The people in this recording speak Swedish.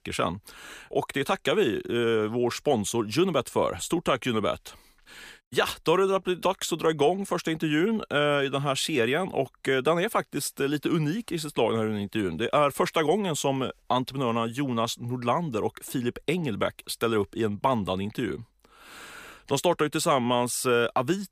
sedan. Och det tackar vi eh, vår sponsor Unibet för. Stort tack Unibet! Ja, då har det blivit dags att dra igång första intervjun eh, i den här serien och eh, den är faktiskt eh, lite unik i sitt slag den här intervjun. Det är första gången som entreprenörerna Jonas Nordlander och Filip Engelback ställer upp i en bandad intervju. De startade tillsammans